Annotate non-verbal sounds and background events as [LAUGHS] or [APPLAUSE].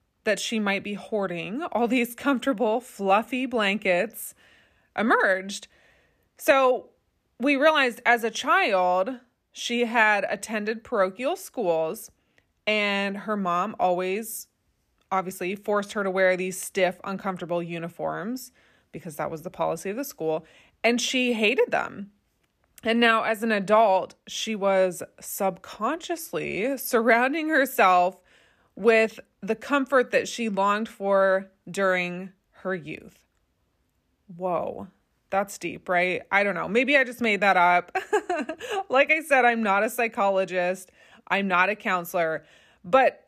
That she might be hoarding all these comfortable, fluffy blankets emerged. So we realized as a child, she had attended parochial schools, and her mom always obviously forced her to wear these stiff, uncomfortable uniforms because that was the policy of the school, and she hated them. And now as an adult, she was subconsciously surrounding herself. With the comfort that she longed for during her youth. Whoa, that's deep, right? I don't know. Maybe I just made that up. [LAUGHS] like I said, I'm not a psychologist, I'm not a counselor. But